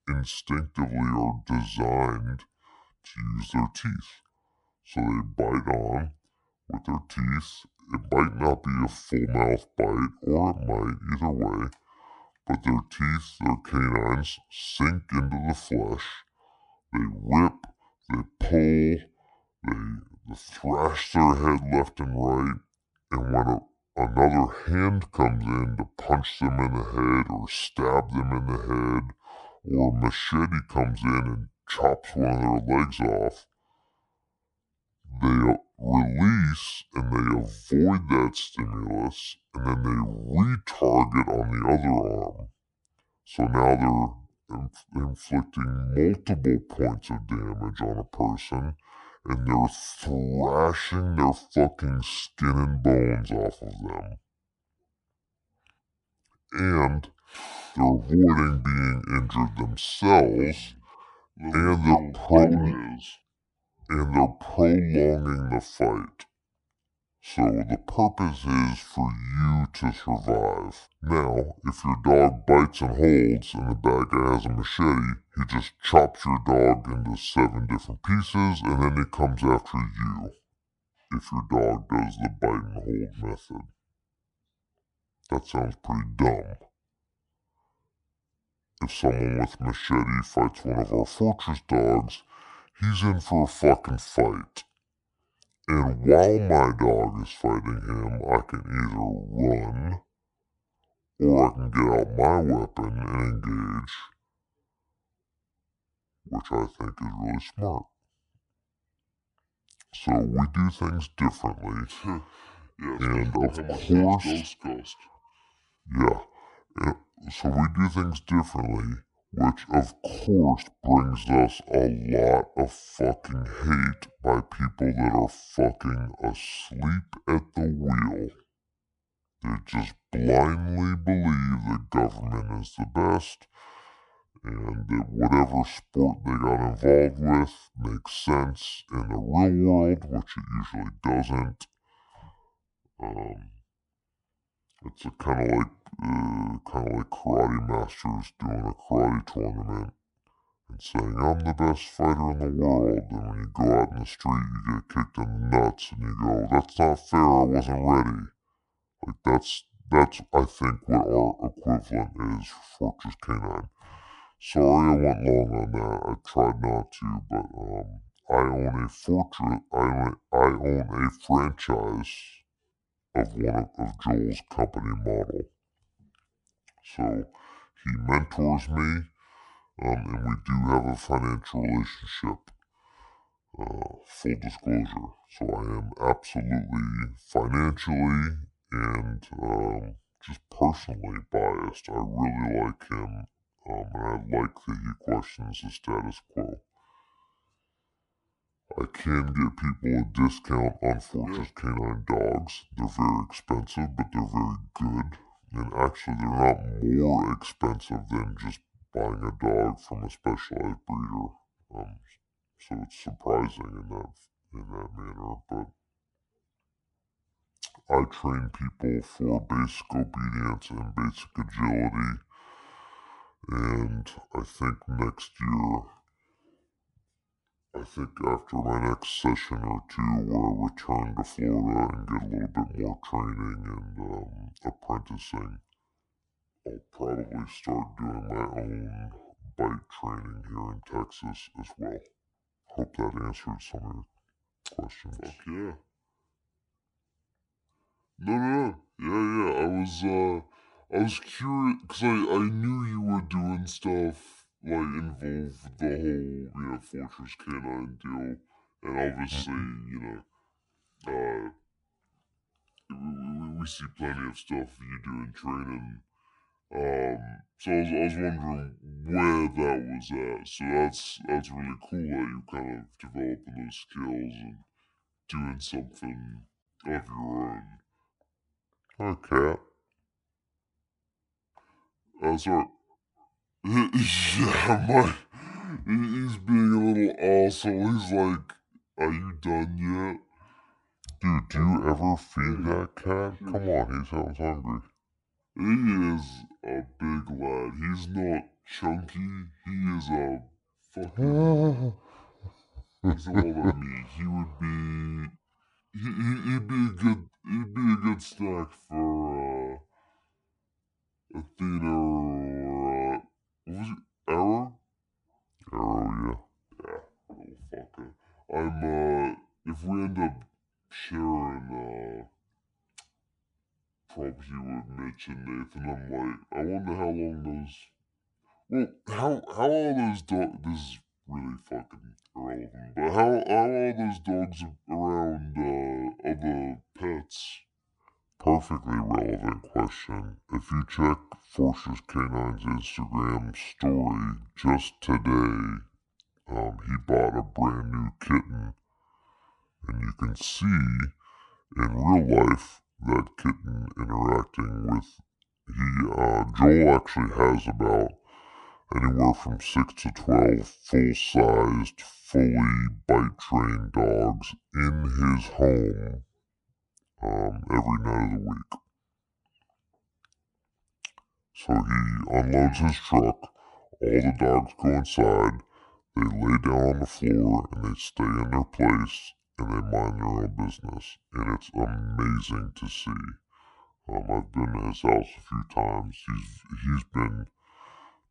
instinctively are designed to use their teeth. So, they bite on. With their teeth. It might not be a full mouth bite, or it might either way, but their teeth, their canines sink into the flesh. They rip, they pull, they, they thrash their head left and right. And when a, another hand comes in to punch them in the head or stab them in the head, or a machete comes in and chops one of their legs off, they release and they avoid that stimulus and then they retarget on the other arm. So now they're inf- inflicting multiple points of damage on a person and they're thrashing their fucking skin and bones off of them. And they're avoiding being injured themselves, mm-hmm. and mm-hmm. they're pro that is. and they're prolonging the fight. So the purpose is for you to survive. Now, if your dog bites and holds, and the bad guy has a machete, he just chops your dog into seven different pieces, and then he comes after you. If your dog does the bite and hold method, that sounds pretty dumb. If someone with machete fights one of our fortress dogs, he's in for a fucking fight. And while my dog is fighting him, I can either run, or I can get out my weapon and engage which I think is really smart. So we do things differently. yeah, and of course. Yeah. And so we do things differently, which of course brings us a lot of fucking hate by people that are fucking asleep at the wheel. They just blindly believe that government is the best and that whatever sport they got involved with makes sense in the real world, which it usually doesn't. Um, it's a kind of like uh, kind of like karate masters doing a karate tournament. And saying I'm the best fighter in the world, and when you go out in the street, you get kicked in the nuts, and you go, "That's not fair. I wasn't ready." Like that's that's I think what our equivalent is for Fortress K9. Sorry, I went long on that. I tried not to, but um, I own a fortress. I own a, I own a franchise of one of, of Joel's company model. So he mentors me, um, and we do have a financial relationship. Uh, full disclosure. So I am absolutely financially and um, just personally biased. I really like him, um, and I like that he questions the status quo. I can get people a discount on Fortress yeah. canine dogs. They're very expensive, but they're very good and actually they're not more expensive than just buying a dog from a specialized breeder um, so it's surprising in that in that manner but I train people for basic obedience and basic agility and I think next year I think after my next session or two where I return to Florida and get a little bit more training and um, apprenticing, I'll probably start doing my own bite training here in Texas as well. Hope that answered some of your questions Fuck yeah. No, no, no, yeah, yeah. I was, uh, I was curious because I, I, knew you were doing stuff like involved the whole, you know, Fortress K nine deal, and obviously, you know, uh, we, we see plenty of stuff you do in training. Um, so I was, I was wondering where that was at. So that's that's really cool that you are kind of developing those skills and doing something of your own. that's uh, Sorry. yeah, my he's being a little asshole. He's like, "Are you done yet, dude? Do um, you ever feed hey, that cat? Yeah. Come on, he sounds hungry." He is a big lad. He's not chunky. He is a fucking He's a lot of meat. He would be he would be a good he'd be a good snack for uh Athena or uh what was it Arrow? Arrow, yeah. Yeah, little fucker. I'm uh if we end up sharing uh property with Mitch and Nathan, I'm like, I wonder how long those Well, how how are those dogs... this is really fucking irrelevant, but how, how are those dogs around uh other pets? perfectly relevant question if you check fortress canine's instagram story just today um, he bought a brand new kitten and you can see in real life that kitten interacting with he uh, joel actually has about anywhere from six to twelve full-sized fully bite-trained dogs in his home um, every night of the week so he unloads his truck all the dogs go inside they lay down on the floor and they stay in their place and they mind their own business and it's amazing to see um, I've been to his house a few times. He's he's been